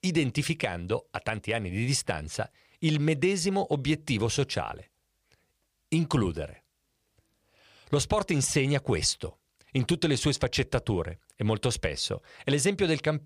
identificando, a tanti anni di distanza, il medesimo obiettivo sociale, includere. Lo sport insegna questo, in tutte le sue sfaccettature, e molto spesso è l'esempio del